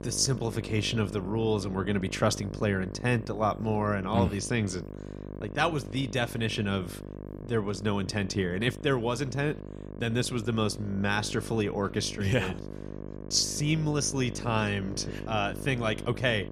the simplification of the rules and we're going to be trusting player intent a lot more and all mm. of these things and like that was the definition of there was no intent here. And if there was intent, then this was the most masterfully orchestrated yes. seamlessly timed uh, thing like, okay,